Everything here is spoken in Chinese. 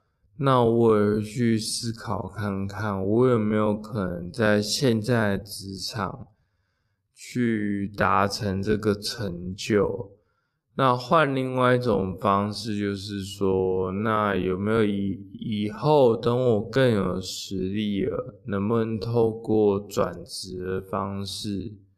，那我也会去思考看看，我有没有可能在现在职场去达成这个成就。那换另外一种方式，就是说，那有没有以以后等我更有实力了，能不能透过转职的方式